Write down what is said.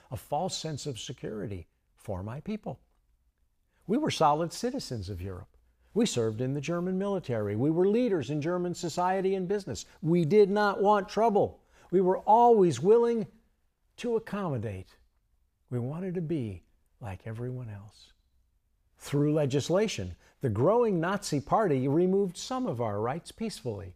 a false sense of security. For my people, we were solid citizens of Europe. We served in the German military. We were leaders in German society and business. We did not want trouble. We were always willing to accommodate. We wanted to be like everyone else. Through legislation, the growing Nazi party removed some of our rights peacefully.